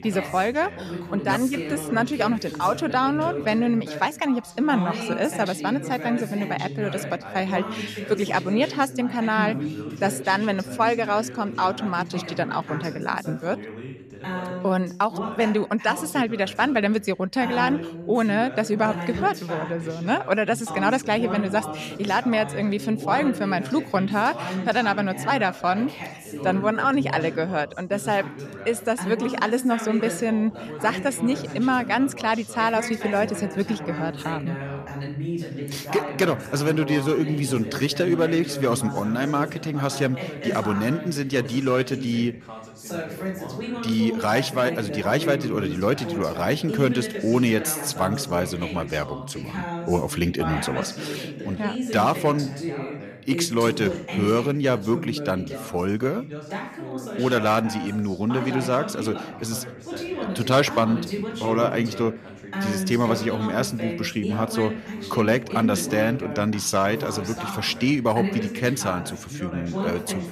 diese Folge und dann ja. gibt es natürlich auch noch den Auto Download, wenn du nämlich ich weiß gar nicht, ob es immer noch so ist, aber es war eine Zeit lang so, wenn du bei Apple oder Spotify halt wirklich abonniert hast den Kanal, dass dann wenn eine Folge rauskommt, automatisch die dann auch runtergeladen wird. Und auch wenn du und das ist halt wieder spannend, weil dann wird sie runtergeladen, ohne dass sie überhaupt gehört wurde so, ne? Oder das ist genau das gleiche, wenn du sagst, ich lade mir jetzt irgendwie fünf Folgen für meinen Flug runter, hört dann aber nur zwei davon, dann wurden auch nicht alle gehört und deshalb ist das wirklich alles noch so ein bisschen, sagt das nicht immer ganz klar die Zahl aus, wie viele Leute es jetzt wirklich gehört haben? Genau, also wenn du dir so irgendwie so einen Trichter überlegst, wie aus dem Online-Marketing hast ja, die, die Abonnenten sind ja die Leute, die die Reichweite, also die Reichweite oder die Leute, die du erreichen könntest, ohne jetzt zwangsweise nochmal Werbung zu machen auf LinkedIn und sowas. Und ja. davon x Leute hören ja wirklich dann die Folge oder laden sie eben nur runde wie du sagst also es ist total spannend paula eigentlich so dieses thema was ich auch im ersten buch beschrieben hat so collect understand und dann decide also wirklich verstehe überhaupt wie die kennzahlen zur verfügung äh, zu